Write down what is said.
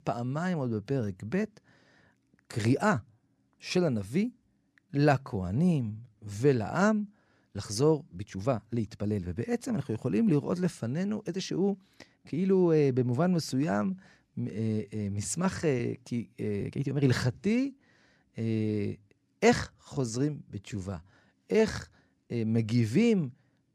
פעמיים עוד בפרק ב', קריאה של הנביא לכהנים ולעם לחזור בתשובה, להתפלל. ובעצם אנחנו יכולים לראות לפנינו איזשהו, כאילו במובן מסוים, מסמך, כי, כי הייתי אומר הלכתי, איך חוזרים בתשובה, איך מגיבים